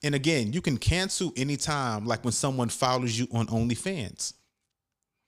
and again, you can cancel anytime, like when someone follows you on OnlyFans.